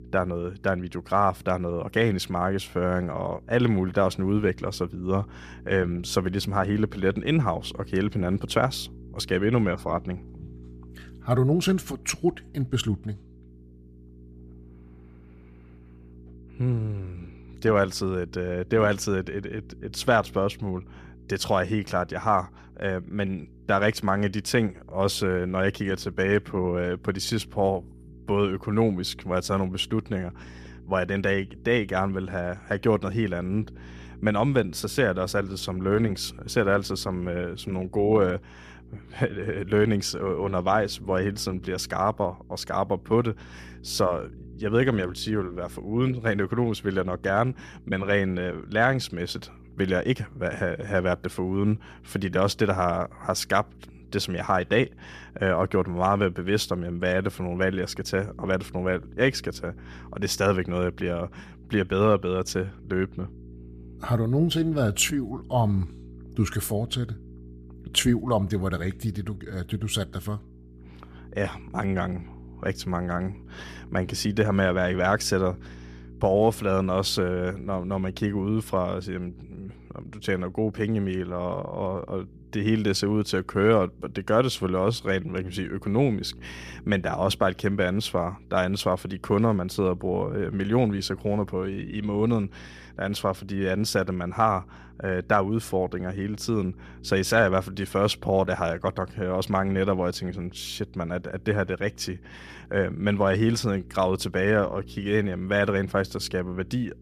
der er, noget, der er, en videograf, der er noget organisk markedsføring og alle mulige, der også en udvikler osv. Så, videre, så vi ligesom har hele paletten in-house og kan hjælpe hinanden på tværs og skabe endnu mere forretning. Har du nogensinde fortrudt en beslutning? Hmm, det var altid, et, det var altid et, et, et, svært spørgsmål. Det tror jeg helt klart, jeg har. Men der er rigtig mange af de ting, også når jeg kigger tilbage på, på de sidste par år, både økonomisk, hvor jeg tager nogle beslutninger, hvor jeg den dag, dag gerne vil have, have, gjort noget helt andet. Men omvendt, så ser jeg det også altid som learnings. Jeg ser det altid som, øh, som nogle gode øh, øh, learnings undervejs, hvor jeg hele tiden bliver skarpere og skarpere på det. Så jeg ved ikke, om jeg vil sige, at jeg vil være for uden. Rent økonomisk vil jeg nok gerne, men rent øh, læringsmæssigt vil jeg ikke ha- have været det uden, Fordi det er også det, der har, har skabt det, som jeg har i dag, og gjort mig meget mere bevidst om, jamen, hvad er det for nogle valg, jeg skal tage, og hvad er det for nogle valg, jeg ikke skal tage. Og det er stadigvæk noget, jeg bliver, bliver bedre og bedre til løbende. Har du nogensinde været i tvivl om, du skal fortsætte? I tvivl om, det var det rigtige, det du, det, du satte dig for? Ja, mange gange. Rigtig mange gange. Man kan sige, det her med at være iværksætter på overfladen også, når, når man kigger udefra og altså, om du tjener gode pengemæl, og, og, og det hele det ser ud til at køre, og det gør det selvfølgelig også rent man kan sige, økonomisk, men der er også bare et kæmpe ansvar. Der er ansvar for de kunder, man sidder og bruger millionvis af kroner på i, i måneden. Der er ansvar for de ansatte, man har. Der er udfordringer hele tiden. Så især i hvert fald de første par år, det har jeg godt nok også mange netter, hvor jeg tænker sådan, shit man, at er, er det her det rigtige? Men hvor jeg hele tiden gravede tilbage og kiggede ind, jamen, hvad er det rent faktisk, der skaber værdi,